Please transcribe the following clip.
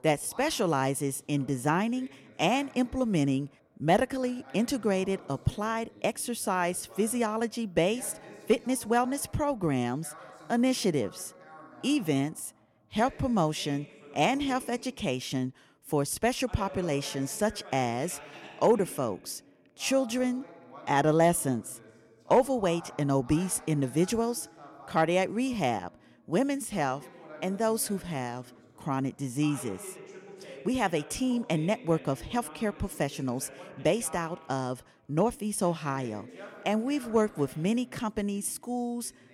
that specializes in designing and implementing medically integrated applied exercise physiology based fitness wellness programs, initiatives, events, health promotion, and health education for special populations such as older folks children adolescents overweight and obese individuals cardiac rehab women's health and those who have chronic diseases we have a team and network of healthcare professionals based out of northeast ohio and we've worked with many companies schools